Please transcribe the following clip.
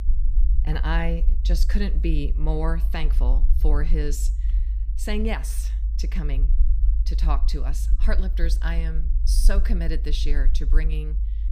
and I just couldn't be more thankful for his saying yes to coming. To talk to us. Heartlifters, I am so committed this year to bringing